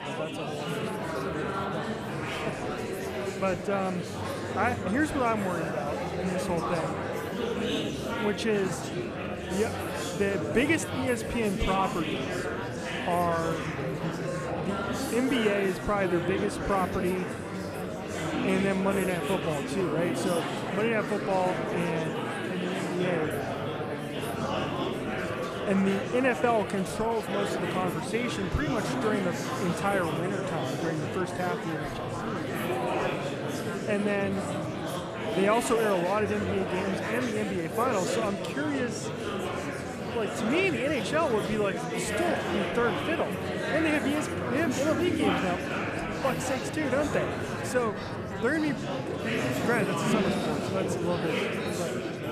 but that's a whole other story. We've been over that many many times. But um, I here's what I'm worried about in this whole thing, which is the uh, the biggest ESPN properties are the NBA is probably their biggest property and then Monday Night Football too, right? So Monday Night Football and and the NBA and the NFL controls most of the conversation pretty much during the entire winter time, during the first half of the NHL season. And then they also air a lot of NBA games and the NBA finals. So I'm curious like to me, the NHL would be like still be third fiddle, and they have yes they have MLB games now for for fuck's sakes too, don't they? So they're gonna be granted that's a summer sport, so that's a little bit different. But